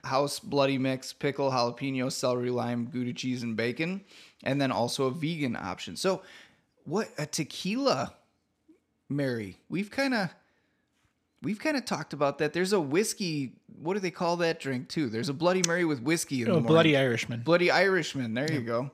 house bloody mix, pickle, jalapeno, celery, lime, gouda cheese and bacon and then also a vegan option. So, what a tequila mary. We've kind of we've kind of talked about that there's a whiskey, what do they call that drink too? There's a bloody mary with whiskey in oh, the bloody morning. bloody Irishman. Bloody Irishman. There yeah. you go